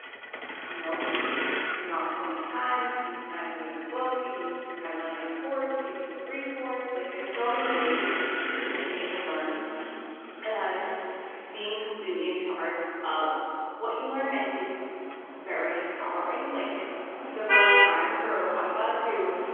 no money and not so much time. You can spend money on books, you can spend money on a course, you can take a free course. Like there's so many ways to continue to learn and being completely in charge of what you learn i think is very empowering like it's the first time for a lot of us who